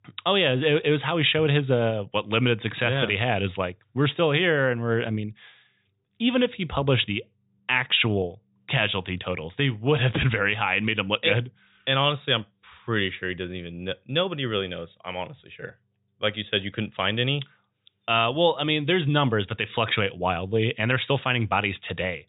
Oh yeah, it, it was how he showed his uh, what limited success yeah. that he had. Is like we're still here, and we're. I mean, even if he published the actual casualty totals, they would have been very high and made him look and, good. And honestly, I'm pretty sure he doesn't even. Know, nobody really knows. I'm honestly sure. Like you said, you couldn't find any. Uh, well, I mean, there's numbers, but they fluctuate wildly, and they're still finding bodies today.